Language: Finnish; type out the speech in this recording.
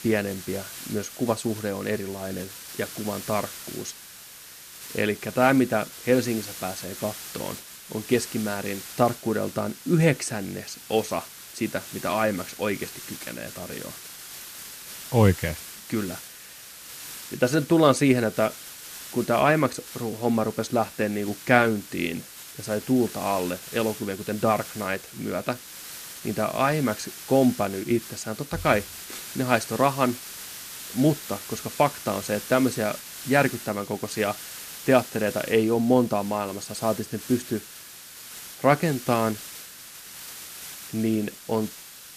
pienempiä, myös kuvasuhde on erilainen ja kuvan tarkkuus. Eli tämä, mitä Helsingissä pääsee kattoon, on keskimäärin tarkkuudeltaan yhdeksännes osa sitä, mitä IMAX oikeasti kykenee tarjoamaan. Oikeasti? Kyllä. Ja tässä nyt tullaan siihen, että kun tämä IMAX-homma rupesi lähteä niin käyntiin ja sai tuulta alle elokuvien kuten Dark Knight myötä, niin tämä IMAX asiassa itsessään totta kai ne haisto rahan, mutta koska fakta on se, että tämmöisiä järkyttävän kokoisia teattereita ei ole montaa maailmassa, saatiin sitten pysty rakentamaan, niin on